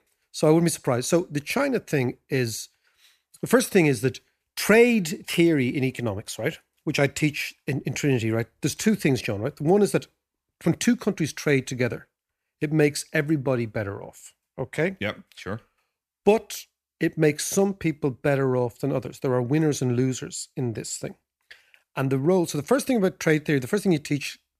so I wouldn't be surprised. So the China thing is the first thing is that trade theory in economics, right? Which I teach in, in Trinity, right? There's two things, John, right? The one is that when two countries trade together, it makes everybody better off. Okay. Yeah, sure. But it makes some people better off than others there are winners and losers in this thing and the role so the first thing about trade theory the first thing you teach uh,